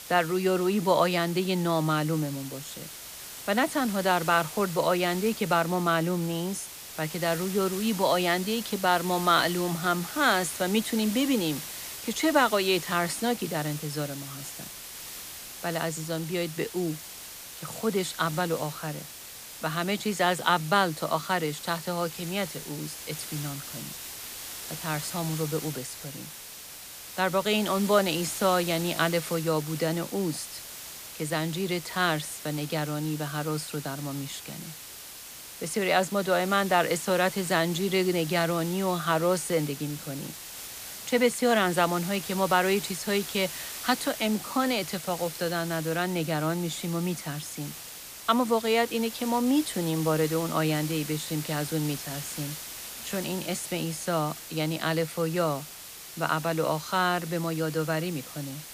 در روی, روی با آینده نامعلوممون باشه و نه تنها در برخورد با آینده که بر ما معلوم نیست بلکه در روی, و روی با آینده که بر ما معلوم هم هست و میتونیم ببینیم که چه وقایع ترسناکی در انتظار ما هستن بله عزیزان بیایید به او که خودش اول و آخره و همه چیز از اول تا آخرش تحت حاکمیت اوست اطمینان کنیم و ترس همون رو به او بسپاریم. در واقع این عنوان ایسا یعنی الف و یا بودن اوست که زنجیر ترس و نگرانی و حراس رو در ما میشکنه. بسیاری از ما دائما در اسارت زنجیر نگرانی و حراس زندگی میکنیم. چه بسیار ان زمانهایی که ما برای چیزهایی که حتی امکان اتفاق افتادن ندارن نگران میشیم و می ترسیم. اما واقعیت اینه که ما میتونیم وارد اون آینده ای بشیم که از اون می چون این اسم عیسی یعنی الف و یا و اول و آخر به ما یادآوری میکنه